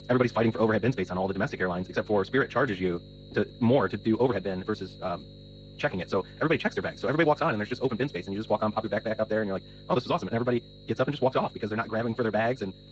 everybody's fighting for overhead bin space on all the domestic airlines except for spirit charges you to more to do overhead bin versus um checking it so everybody checks their bags. so everybody walks on and there's just open bin space and you just walk on pop your backpack up there and you're like, oh this is awesome and everybody gets up and just walks off because they're not grabbing for their bags and